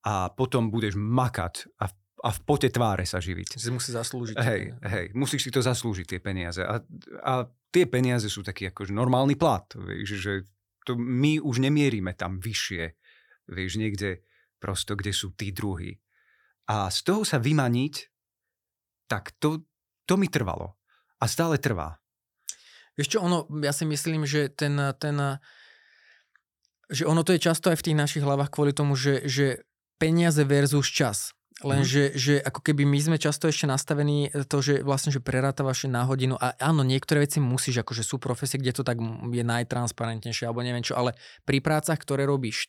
a potom budeš makať a v a v pote tváre sa živiť. Si musí zaslúžiť. Hej, hej musíš si to zaslúžiť, tie peniaze. A, a tie peniaze sú taký ako že normálny plat. Víš, že to my už nemierime tam vyššie. Vieš, niekde prosto, kde sú tí druhí. A z toho sa vymaniť, tak to, to, mi trvalo. A stále trvá. Vieš čo, ono, ja si myslím, že ten, ten, že ono to je často aj v tých našich hlavách kvôli tomu, že, že peniaze versus čas. Lenže že ako keby my sme často ešte nastavení to, že vlastne, že prerátate vaše hodinu a áno, niektoré veci musíš, akože sú profesie, kde to tak je najtransparentnejšie alebo neviem čo, ale pri prácach, ktoré robíš